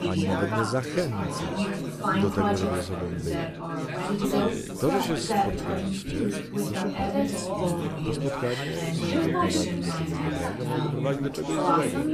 ani nawet nie zachęca do tego, żeby ze sobą byli. To, że się spotkaliście, to super. To spotkanie mogło prowadzić do czegoś dobrego, mogło prowadzić do czegoś złego.